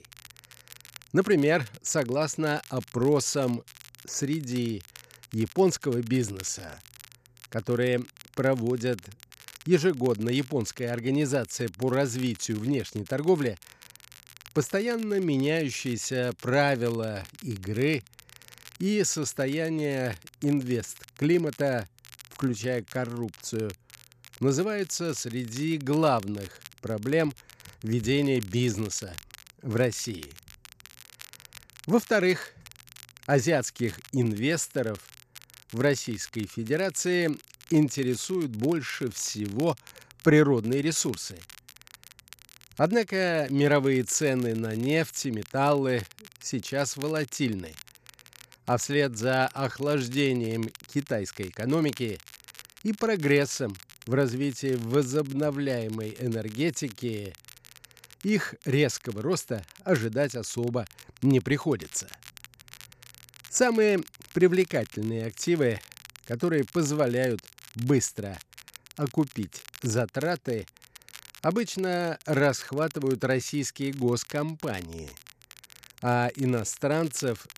Например, согласно опросам среди японского бизнеса, которые проводят ежегодно японская организация по развитию внешней торговли, постоянно меняющиеся правила игры и состояние инвест климата, включая коррупцию, называются среди главных проблем ведения бизнеса в России. Во-вторых, азиатских инвесторов в Российской Федерации интересуют больше всего природные ресурсы. Однако мировые цены на нефть и металлы сейчас волатильны, а вслед за охлаждением китайской экономики и прогрессом в развитии возобновляемой энергетики, их резкого роста ожидать особо не приходится. Самые привлекательные активы, которые позволяют быстро окупить затраты, обычно расхватывают российские госкомпании, а иностранцев